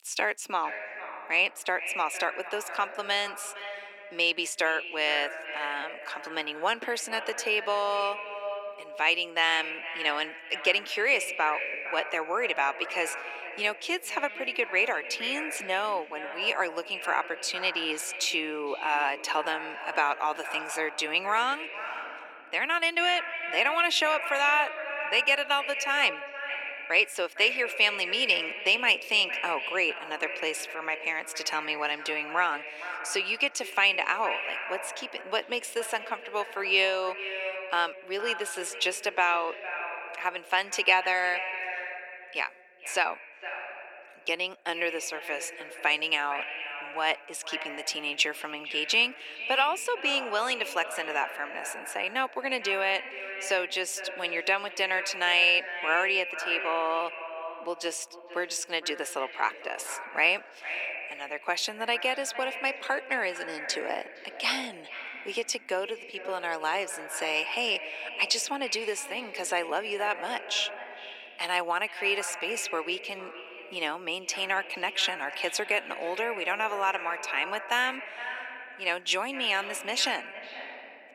Start small, right? Start small. Start with those compliments. Maybe start with um, complimenting one person at the table, inviting them, you know, and getting curious about what they're worried about because. You know, kids have a pretty good radar. Teens know when we are looking for opportunities to uh, tell them about all the things they're doing wrong. They're not into it. They don't want to show up for that. They get it all the time, right? So if they hear family meeting, they might think, "Oh, great, another place for my parents to tell me what I'm doing wrong." So you get to find out, like, what's keeping, what makes this uncomfortable for you? Um, really, this is just about having fun together. Yeah, so. Getting under the surface and finding out what is keeping the teenager from engaging, but also being willing to flex into that firmness and say, Nope, we're going to do it. So, just when you're done with dinner tonight, we're already at the table. We'll just, we're just going to do this little practice. Right. Another question that I get is, What if my partner isn't into it? Again, we get to go to the people in our lives and say, Hey, I just want to do this thing because I love you that much. And I want to create a space where we can. You know, maintain our connection. Our kids are getting older. We don't have a lot of more time with them. You know, join me on this mission.